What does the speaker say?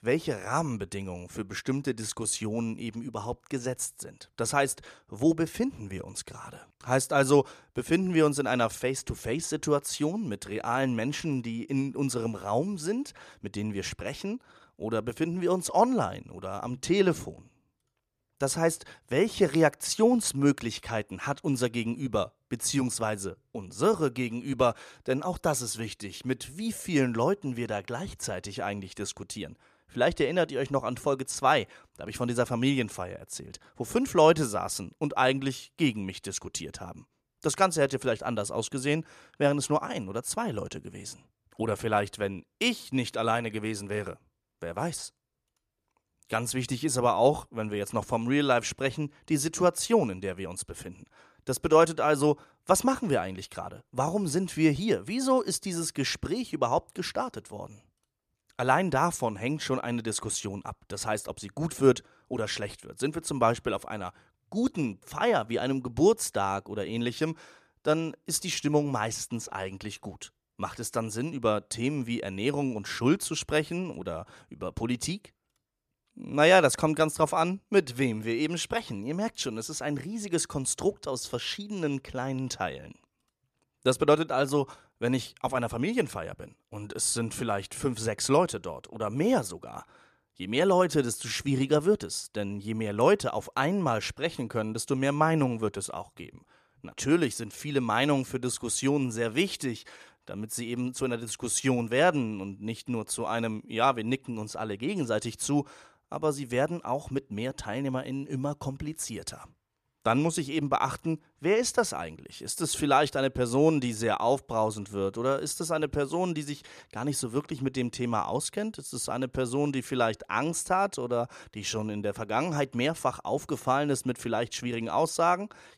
welche Rahmenbedingungen für bestimmte Diskussionen eben überhaupt gesetzt sind. Das heißt, wo befinden wir uns gerade? Heißt also, befinden wir uns in einer Face-to-Face-Situation mit realen Menschen, die in unserem Raum sind, mit denen wir sprechen? Oder befinden wir uns online oder am Telefon? Das heißt, welche Reaktionsmöglichkeiten hat unser Gegenüber? beziehungsweise unsere gegenüber, denn auch das ist wichtig, mit wie vielen Leuten wir da gleichzeitig eigentlich diskutieren. Vielleicht erinnert ihr euch noch an Folge 2, da habe ich von dieser Familienfeier erzählt, wo fünf Leute saßen und eigentlich gegen mich diskutiert haben. Das Ganze hätte vielleicht anders ausgesehen, wären es nur ein oder zwei Leute gewesen. Oder vielleicht, wenn ich nicht alleine gewesen wäre. Wer weiß. Ganz wichtig ist aber auch, wenn wir jetzt noch vom Real-Life sprechen, die Situation, in der wir uns befinden. Das bedeutet also, was machen wir eigentlich gerade? Warum sind wir hier? Wieso ist dieses Gespräch überhaupt gestartet worden? Allein davon hängt schon eine Diskussion ab. Das heißt, ob sie gut wird oder schlecht wird. Sind wir zum Beispiel auf einer guten Feier wie einem Geburtstag oder ähnlichem, dann ist die Stimmung meistens eigentlich gut. Macht es dann Sinn, über Themen wie Ernährung und Schuld zu sprechen oder über Politik? Naja, das kommt ganz drauf an, mit wem wir eben sprechen. Ihr merkt schon, es ist ein riesiges Konstrukt aus verschiedenen kleinen Teilen. Das bedeutet also, wenn ich auf einer Familienfeier bin und es sind vielleicht fünf, sechs Leute dort oder mehr sogar, je mehr Leute, desto schwieriger wird es. Denn je mehr Leute auf einmal sprechen können, desto mehr Meinungen wird es auch geben. Natürlich sind viele Meinungen für Diskussionen sehr wichtig, damit sie eben zu einer Diskussion werden und nicht nur zu einem Ja, wir nicken uns alle gegenseitig zu. Aber sie werden auch mit mehr Teilnehmerinnen immer komplizierter. Dann muss ich eben beachten, wer ist das eigentlich? Ist es vielleicht eine Person, die sehr aufbrausend wird? Oder ist es eine Person, die sich gar nicht so wirklich mit dem Thema auskennt? Ist es eine Person, die vielleicht Angst hat oder die schon in der Vergangenheit mehrfach aufgefallen ist mit vielleicht schwierigen Aussagen?